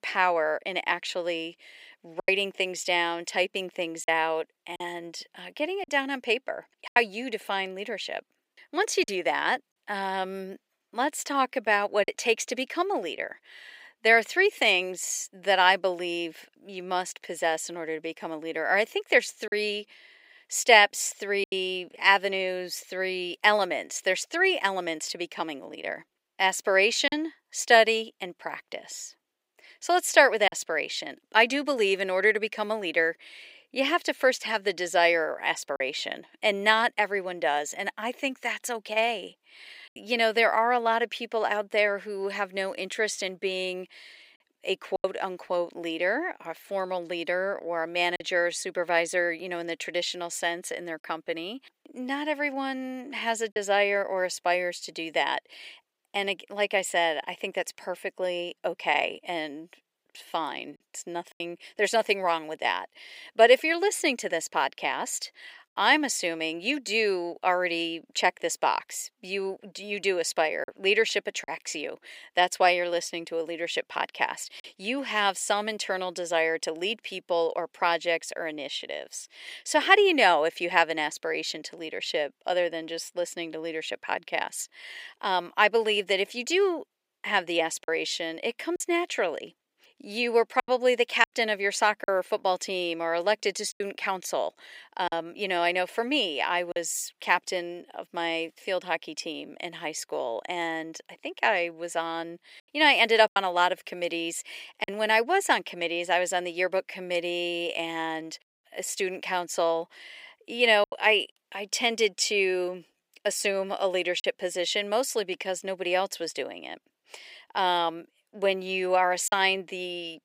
power in actually writing things down typing things out and uh, getting it down on paper how you define leadership once you do that um, let's talk about what it takes to become a leader there are three things that i believe you must possess in order to become a leader or i think there's three steps three avenues three elements there's three elements to becoming a leader aspiration study and practice so let's start with aspiration. I do believe in order to become a leader, you have to first have the desire or aspiration, and not everyone does. And I think that's okay. You know, there are a lot of people out there who have no interest in being a quote unquote leader, a formal leader, or a manager, or supervisor, you know, in the traditional sense in their company. Not everyone has a desire or aspires to do that and like i said i think that's perfectly okay and fine it's nothing there's nothing wrong with that but if you're listening to this podcast I'm assuming you do already check this box. You, you do aspire. Leadership attracts you. That's why you're listening to a leadership podcast. You have some internal desire to lead people, or projects, or initiatives. So, how do you know if you have an aspiration to leadership other than just listening to leadership podcasts? Um, I believe that if you do have the aspiration, it comes naturally you were probably the captain of your soccer or football team or elected to student council um, you know i know for me i was captain of my field hockey team in high school and i think i was on you know i ended up on a lot of committees and when i was on committees i was on the yearbook committee and a student council you know i i tended to assume a leadership position mostly because nobody else was doing it um, when you are assigned the